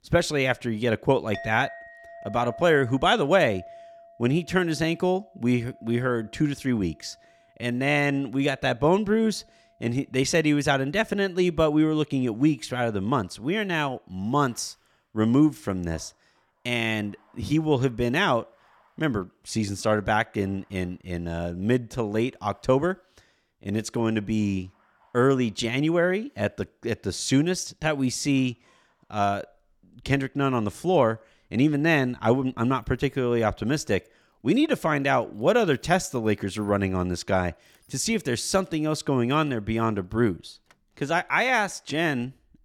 especially after you get a quote like that about a player who, by the way, when he turned his ankle, we, we heard two to three weeks. And then we got that bone bruise, and he, they said he was out indefinitely, but we were looking at weeks rather than months. We are now months removed from this, and he will have been out. Remember, season started back in in in uh, mid to late October, and it's going to be early January at the at the soonest that we see uh, Kendrick Nunn on the floor. And even then, I wouldn't, I'm not particularly optimistic. We need to find out what other tests the Lakers are running on this guy to see if there's something else going on there beyond a bruise. Because I I asked Jen